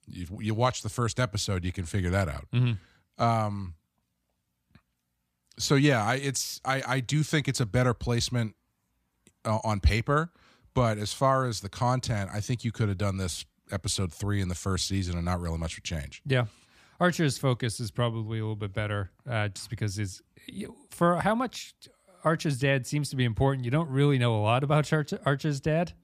you watch the first episode, you can figure that out. Mm-hmm. Um, so yeah, I, it's I I do think it's a better placement uh, on paper, but as far as the content, I think you could have done this episode three in the first season and not really much would change. Yeah. Archer's focus is probably a little bit better, uh, just because his for how much Archer's dad seems to be important. You don't really know a lot about Archer's dad.